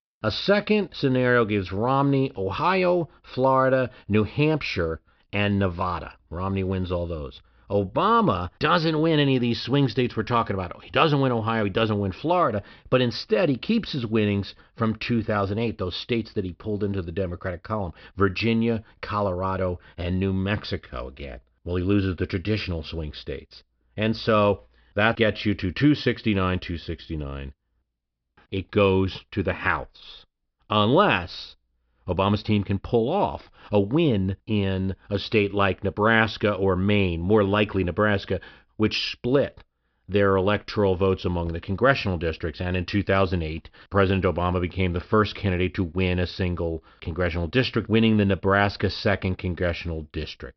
A second scenario gives Romney Ohio, Florida, New Hampshire. And Nevada. Romney wins all those. Obama doesn't win any of these swing states we're talking about. Oh, he doesn't win Ohio. He doesn't win Florida, but instead he keeps his winnings from 2008, those states that he pulled into the Democratic column Virginia, Colorado, and New Mexico again. Well, he loses the traditional swing states. And so that gets you to 269, 269. It goes to the House. Unless. Obama's team can pull off a win in a state like Nebraska or Maine, more likely Nebraska, which split their electoral votes among the congressional districts. And in 2008, President Obama became the first candidate to win a single congressional district, winning the Nebraska 2nd congressional